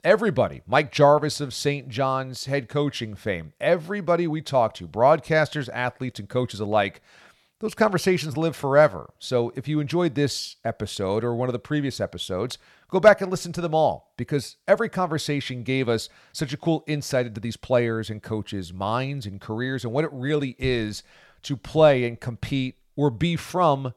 everybody, Mike Jarvis of St. John's head coaching fame, everybody we talk to, broadcasters, athletes, and coaches alike, those conversations live forever. So if you enjoyed this episode or one of the previous episodes, go back and listen to them all because every conversation gave us such a cool insight into these players and coaches' minds and careers and what it really is to play and compete or be from